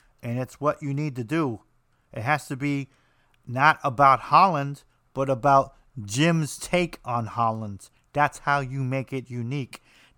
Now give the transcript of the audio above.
and it's what you need to do. It has to be not about Holland, but about Jim's take on Holland. That's how you make it unique.